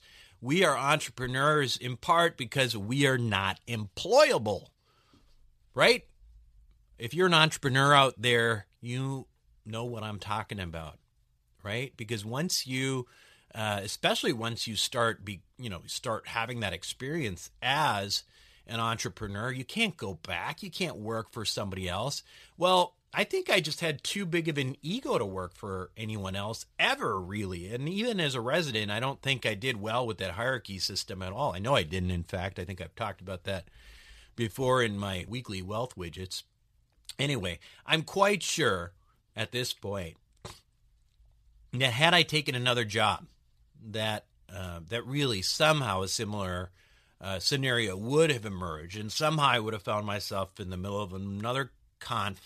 We are entrepreneurs in part because we are not employable, right? If you're an entrepreneur out there, you know what I'm talking about, right? Because once you, uh, especially once you start be you know start having that experience as an entrepreneur, you can't go back. You can't work for somebody else. Well, I think I just had too big of an ego to work for anyone else ever, really. And even as a resident, I don't think I did well with that hierarchy system at all. I know I didn't. In fact, I think I've talked about that before in my weekly wealth widgets. Anyway, I'm quite sure at this point. Now, had I taken another job that uh, that really somehow is similar. Uh, scenario would have emerged, and somehow I would have found myself in the middle of another